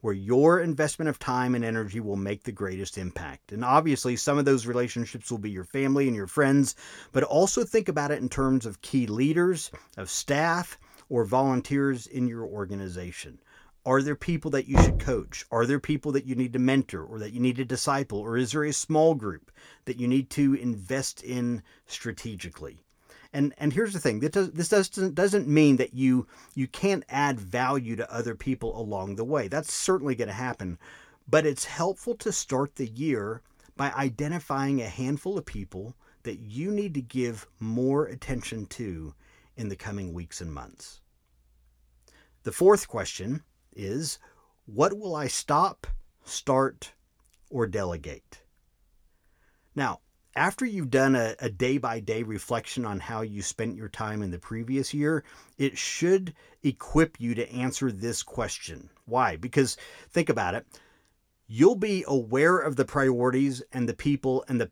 where your investment of time and energy will make the greatest impact. And obviously some of those relationships will be your family and your friends, but also think about it in terms of key leaders of staff or volunteers in your organization. Are there people that you should coach? Are there people that you need to mentor or that you need to disciple? Or is there a small group that you need to invest in strategically? And, and here's the thing this doesn't mean that you, you can't add value to other people along the way. That's certainly going to happen, but it's helpful to start the year by identifying a handful of people that you need to give more attention to in the coming weeks and months. The fourth question. Is what will I stop, start, or delegate? Now, after you've done a day by day reflection on how you spent your time in the previous year, it should equip you to answer this question. Why? Because think about it you'll be aware of the priorities and the people and the